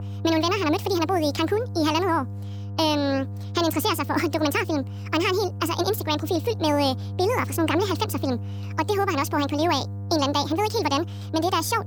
men nogle venner han har mødt, fordi han har boet i Cancun i halvandet år. Øhm, han interesserer sig for en dokumentarfilm, og han har en hel, altså en Instagram-profil fyldt med øh, billeder fra sådan nogle gamle 90er film og det håber han også på, at han kan leve af en eller anden dag. Han ved ikke helt hvordan, men det der er sjovt